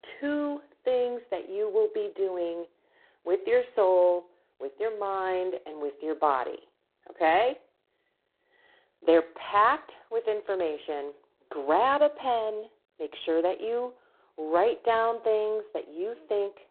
two things that you will be doing with your soul, with your mind, and with your body. Okay? They're packed with information. Grab a pen. Make sure that you write down things that you think